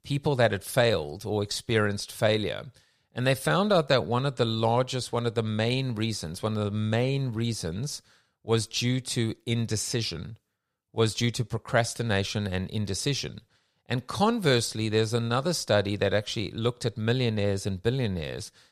people that had failed or experienced failure, and they found out that one of the largest, one of the main reasons, one of the main reasons was due to indecision was due to procrastination and indecision and conversely there's another study that actually looked at millionaires and billionaires